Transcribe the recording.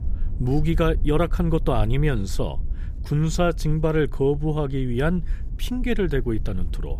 무기가 열악한 것도 아니면서 군사 징발을 거부하기 위한 핑계를 대고 있다는 투로